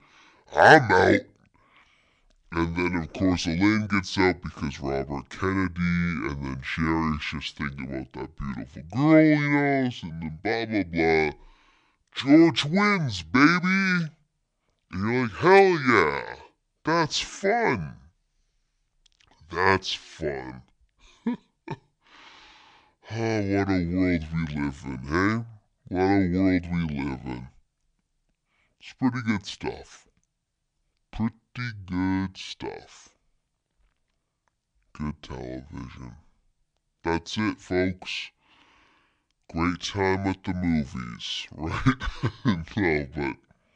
I'm out. And then, of course, Elaine gets out because Robert Kennedy and then Jerry's just thinking about that beautiful girl, you know, and then blah, blah, blah. George wins, baby! And you're like, hell yeah! That's fun! That's fun. oh, what a world we live in, hey? What a world we live in. It's pretty good stuff. Pretty good stuff. Good television. That's it, folks. Great time at the movies, right? no, but